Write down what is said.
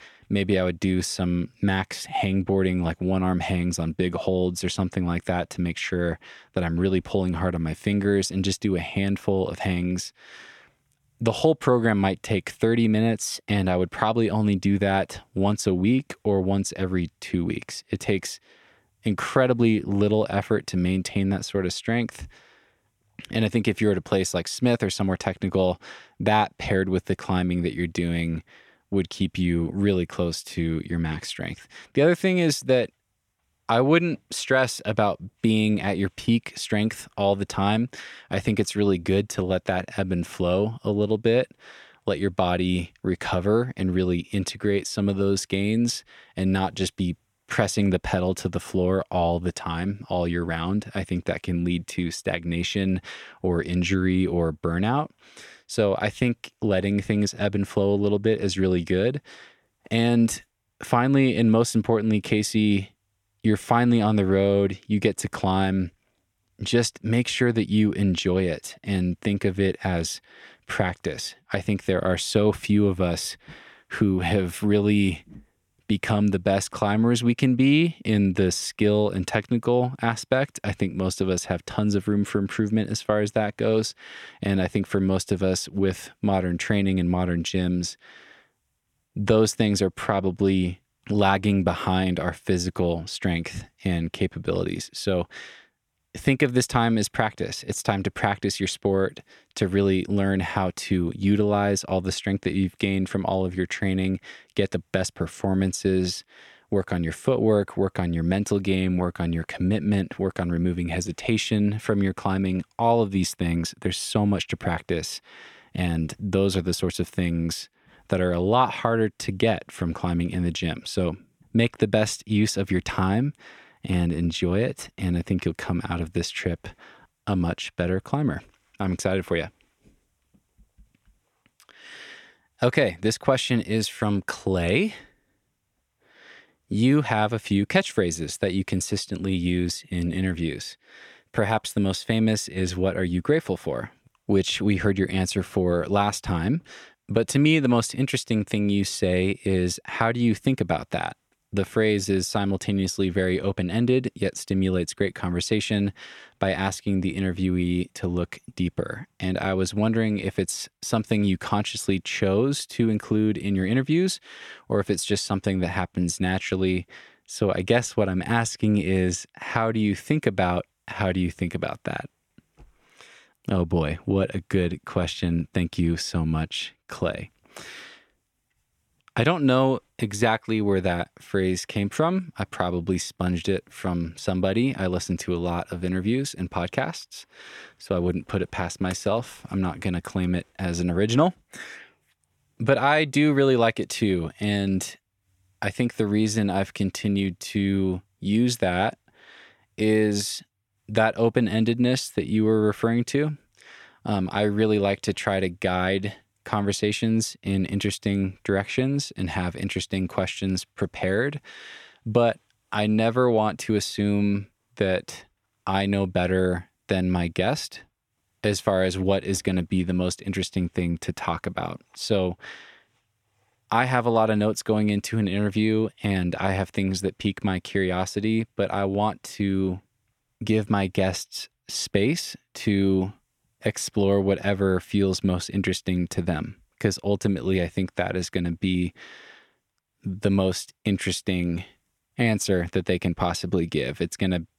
maybe i would do some max hangboarding like one arm hangs on big holds or something like that to make sure that i'm really pulling hard on my fingers and just do a handful of hangs the whole program might take 30 minutes and i would probably only do that once a week or once every 2 weeks it takes incredibly little effort to maintain that sort of strength and I think if you're at a place like Smith or somewhere technical, that paired with the climbing that you're doing would keep you really close to your max strength. The other thing is that I wouldn't stress about being at your peak strength all the time. I think it's really good to let that ebb and flow a little bit, let your body recover and really integrate some of those gains and not just be. Pressing the pedal to the floor all the time, all year round. I think that can lead to stagnation or injury or burnout. So I think letting things ebb and flow a little bit is really good. And finally, and most importantly, Casey, you're finally on the road. You get to climb. Just make sure that you enjoy it and think of it as practice. I think there are so few of us who have really. Become the best climbers we can be in the skill and technical aspect. I think most of us have tons of room for improvement as far as that goes. And I think for most of us with modern training and modern gyms, those things are probably lagging behind our physical strength and capabilities. So Think of this time as practice. It's time to practice your sport, to really learn how to utilize all the strength that you've gained from all of your training, get the best performances, work on your footwork, work on your mental game, work on your commitment, work on removing hesitation from your climbing. All of these things, there's so much to practice. And those are the sorts of things that are a lot harder to get from climbing in the gym. So make the best use of your time. And enjoy it. And I think you'll come out of this trip a much better climber. I'm excited for you. Okay, this question is from Clay. You have a few catchphrases that you consistently use in interviews. Perhaps the most famous is, What are you grateful for? which we heard your answer for last time. But to me, the most interesting thing you say is, How do you think about that? the phrase is simultaneously very open-ended yet stimulates great conversation by asking the interviewee to look deeper and i was wondering if it's something you consciously chose to include in your interviews or if it's just something that happens naturally so i guess what i'm asking is how do you think about how do you think about that oh boy what a good question thank you so much clay I don't know exactly where that phrase came from. I probably sponged it from somebody. I listen to a lot of interviews and podcasts, so I wouldn't put it past myself. I'm not going to claim it as an original, but I do really like it too. And I think the reason I've continued to use that is that open endedness that you were referring to. Um, I really like to try to guide. Conversations in interesting directions and have interesting questions prepared. But I never want to assume that I know better than my guest as far as what is going to be the most interesting thing to talk about. So I have a lot of notes going into an interview and I have things that pique my curiosity, but I want to give my guests space to explore whatever feels most interesting to them cuz ultimately i think that is going to be the most interesting answer that they can possibly give it's going